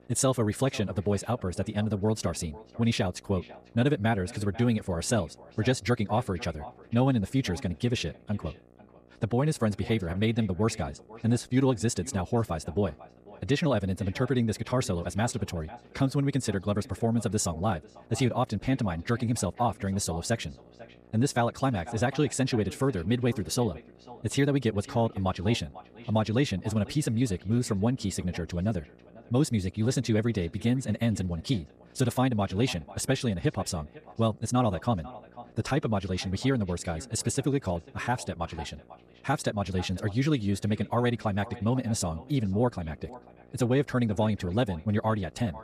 itself a reflection of the boy's outburst at the end of the world star scene when he shouts quote, none of it matters cause we're doing it for ourselves we're just jerking off for each other no one in the future is gonna give a shit unquote. the boy and his friend's behavior have made them the worst guys and this futile existence now horrifies the boy additional evidence of interpreting this guitar solo as masturbatory comes when we consider glover's performance of this song live as he would often pantomime jerking himself off during the solo section. And this phallic climax is actually accentuated further midway through the solo. It's here that we get what's called a modulation. A modulation is when a piece of music moves from one key signature to another. Most music you listen to every day begins and ends in one key, so to find a modulation, especially in a hip hop song, well, it's not all that common. The type of modulation we hear in the worst guys is specifically called a half step modulation. Half step modulations are usually used to make an already climactic moment in a song even more climactic. It's a way of turning the volume to 11 when you're already at 10.